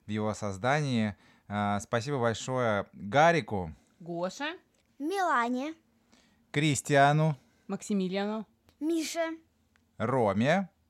в его создании. Спасибо большое Гарику Гоше Милане, Кристиану, Максимилиану. Мише. Роме,